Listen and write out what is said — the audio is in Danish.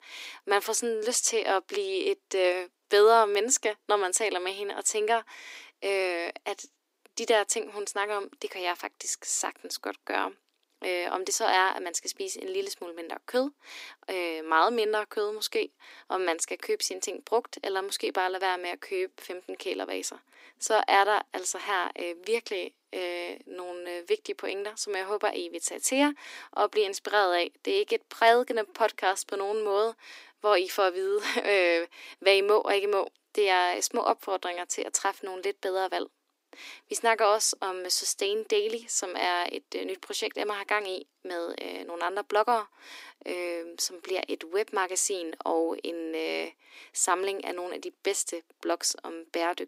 Man får sådan lyst til at blive et øh, bedre menneske, når man taler med hende og tænker, øh, at... De der ting, hun snakker om, det kan jeg faktisk sagtens godt gøre. Øh, om det så er, at man skal spise en lille smule mindre kød, øh, meget mindre kød måske. Om man skal købe sine ting brugt, eller måske bare lade være med at købe 15 kæler Så er der altså her øh, virkelig øh, nogle øh, vigtige pointer, som jeg håber, at I vil tage til jer og blive inspireret af. Det er ikke et prædikende podcast på nogen måde, hvor I får at vide, hvad I må og ikke må. Det er små opfordringer til at træffe nogle lidt bedre valg. Vi snakker også om Sustain Daily, som er et øh, nyt projekt, Emma har gang i med øh, nogle andre bloggere, øh, som bliver et webmagasin og en øh, samling af nogle af de bedste blogs om